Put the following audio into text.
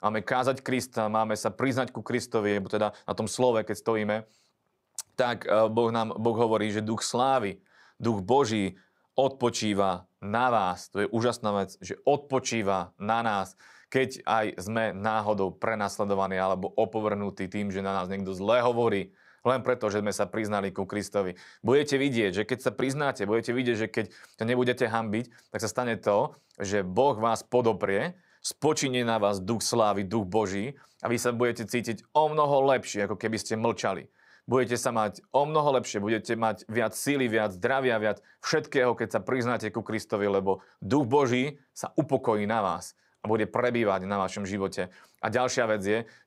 máme kázať Krista, máme sa priznať ku Kristovi, teda na tom slove, keď stojíme tak Boh nám boh hovorí, že duch slávy, duch Boží, odpočíva na vás. To je úžasná vec, že odpočíva na nás, keď aj sme náhodou prenasledovaní alebo opovrnutí tým, že na nás niekto zlé hovorí, len preto, že sme sa priznali ku Kristovi. Budete vidieť, že keď sa priznáte, budete vidieť, že keď to nebudete hambiť, tak sa stane to, že Boh vás podoprie, spočine na vás duch slávy, duch Boží a vy sa budete cítiť o mnoho lepšie, ako keby ste mlčali budete sa mať o mnoho lepšie, budete mať viac síly, viac zdravia, viac všetkého, keď sa priznáte ku Kristovi, lebo Duch Boží sa upokojí na vás a bude prebývať na vašom živote. A ďalšia vec je,